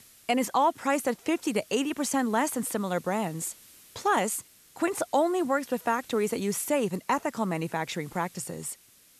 And is all priced at 50 to 80% less than similar brands. Plus, Quince only works with factories that use safe and ethical manufacturing practices.